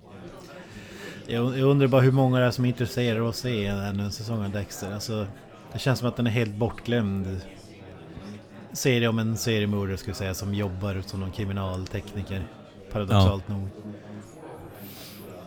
Jag undrar bara hur många det är som är intresserade av att se en säsong av Dexter. Alltså, det känns som att den är helt bortglömd. Serie om en seriemördare skulle jag säga som jobbar som någon kriminaltekniker. Paradoxalt ja. nog. Uh,